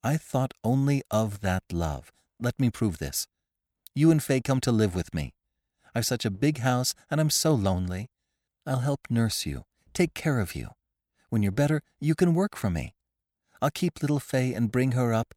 I thought only of that love. Let me prove this: You and Fay come to live with me. I've such a big house and I'm so lonely. I'll help nurse you. Take care of you. When you're better, you can work for me. I'll keep little Fay and bring her up